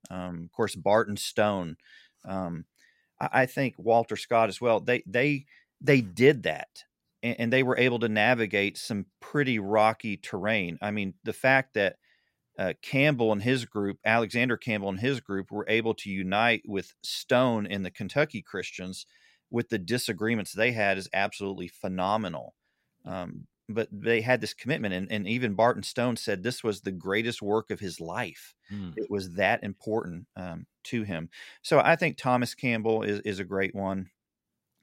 um, of course, Barton Stone. Um I think Walter Scott as well. They they they did that and they were able to navigate some pretty rocky terrain. I mean, the fact that uh Campbell and his group, Alexander Campbell and his group, were able to unite with Stone and the Kentucky Christians with the disagreements they had is absolutely phenomenal. Um but they had this commitment, and, and even Barton Stone said this was the greatest work of his life. Mm. It was that important um, to him. So I think Thomas Campbell is, is a great one.